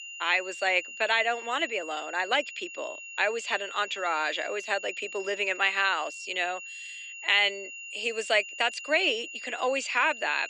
I was like, but I don't want to be alone. I like people. I always had an entourage. I always had like people living at my house, you know. And he was like, that's great. You can always have that.